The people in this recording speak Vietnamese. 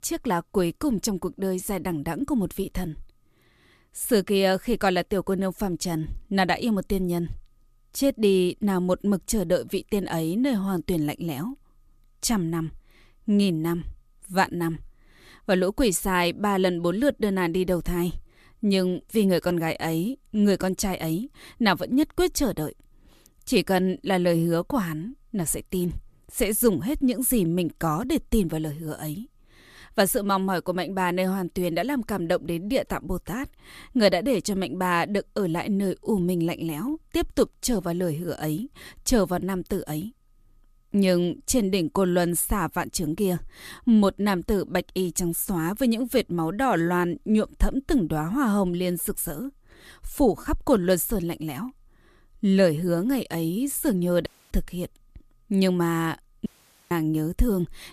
chiếc lá cuối cùng trong cuộc đời dài đẳng đẳng của một vị thần. Sự kia khi còn là tiểu cô nương phàm trần, nàng đã yêu một tiên nhân. Chết đi, nàng một mực chờ đợi vị tiên ấy nơi hoàn tuyển lạnh lẽo. Trăm năm, nghìn năm, vạn năm. Và lũ quỷ sai ba lần bốn lượt đưa nàng đi đầu thai, nhưng vì người con gái ấy, người con trai ấy, nào vẫn nhất quyết chờ đợi. Chỉ cần là lời hứa của hắn, nào sẽ tin, sẽ dùng hết những gì mình có để tin vào lời hứa ấy. Và sự mong mỏi của mạnh bà nơi hoàn tuyền đã làm cảm động đến địa tạm Bồ Tát, người đã để cho mạnh bà được ở lại nơi ủ mình lạnh lẽo, tiếp tục chờ vào lời hứa ấy, chờ vào nam tử ấy. Nhưng trên đỉnh cột Luân xả vạn trướng kia, một nam tử bạch y trắng xóa với những vệt máu đỏ loàn nhuộm thẫm từng đóa hoa hồng liên sực sỡ, phủ khắp cồn Luân sơn lạnh lẽo. Lời hứa ngày ấy dường như đã thực hiện, nhưng mà nàng nhớ thương